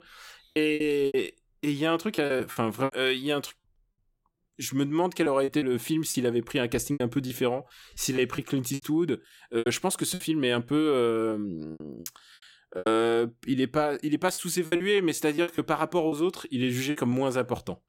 et il et y a un truc enfin, euh, il vra- euh, y a un truc je me demande quel aurait été le film s'il avait pris un casting un peu différent, s'il avait pris Clint Eastwood. Euh, je pense que ce film est un peu, euh, euh, il est pas, il est pas sous-évalué, mais c'est-à-dire que par rapport aux autres, il est jugé comme moins important.